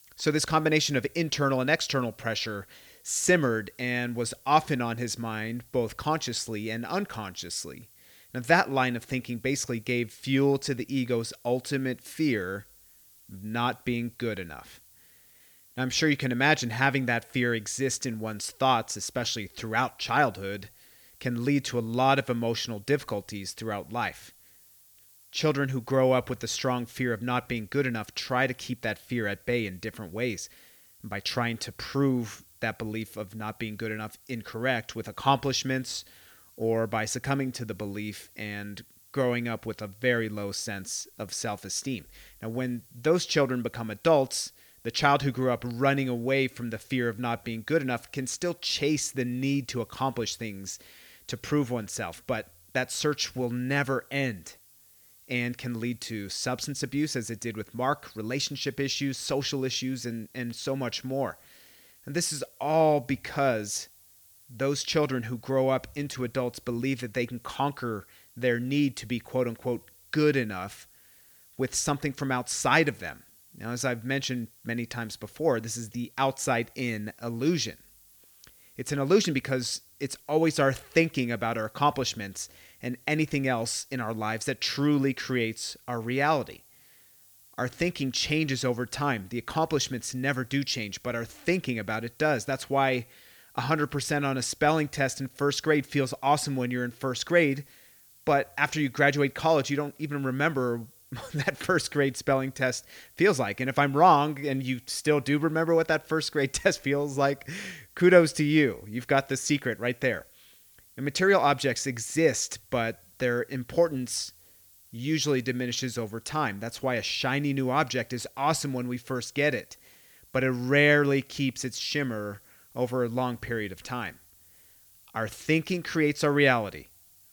So, this combination of internal and external pressure simmered and was often on his mind, both consciously and unconsciously. Now, that line of thinking basically gave fuel to the ego's ultimate fear of not being good enough. I'm sure you can imagine having that fear exist in one's thoughts, especially throughout childhood. Can lead to a lot of emotional difficulties throughout life. Children who grow up with the strong fear of not being good enough try to keep that fear at bay in different ways and by trying to prove that belief of not being good enough incorrect with accomplishments or by succumbing to the belief and growing up with a very low sense of self esteem. Now, when those children become adults, the child who grew up running away from the fear of not being good enough can still chase the need to accomplish things to prove oneself. But that search will never end and can lead to substance abuse, as it did with Mark, relationship issues, social issues, and, and so much more. And this is all because those children who grow up into adults believe that they can conquer their need to be quote unquote good enough with something from outside of them. Now, as I've mentioned many times before, this is the outside in illusion. It's an illusion because it's always our thinking about our accomplishments and anything else in our lives that truly creates our reality. Our thinking changes over time. The accomplishments never do change, but our thinking about it does. That's why 100% on a spelling test in first grade feels awesome when you're in first grade, but after you graduate college, you don't even remember that first grade spelling test feels like and if i'm wrong and you still do remember what that first grade test feels like kudos to you you've got the secret right there and material objects exist but their importance usually diminishes over time that's why a shiny new object is awesome when we first get it but it rarely keeps its shimmer over a long period of time our thinking creates our reality